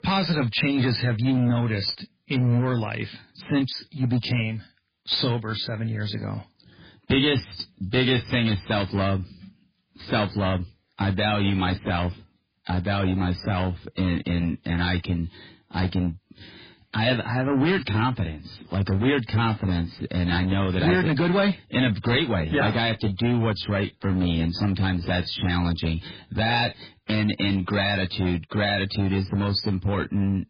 positive changes have you noticed in your life since you became sober seven years ago? Biggest, biggest thing is self love. Self love. I value myself. I value myself in, in and I can I can I have I have a weird confidence. Like a weird confidence and I know that weird I weird in a good way? In a great way. Yeah. Like I have to do what's right for me and sometimes that's challenging. That and, and gratitude. Gratitude is the most important